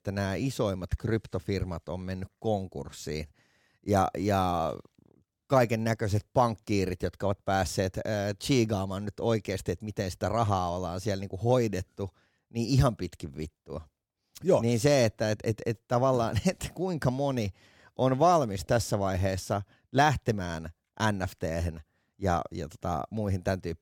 nämä isoimmat kryptofirmat on mennyt konkurssiin, ja, ja kaiken näköiset pankkiirit, jotka ovat päässeet äh, chiigaamaan nyt oikeasti, että miten sitä rahaa ollaan siellä niinku hoidettu, niin ihan pitkin vittua. Joo. Niin se, että et, et, et, tavallaan et kuinka moni on valmis tässä vaiheessa lähtemään NFT-hän ja, ja tota, muihin tämän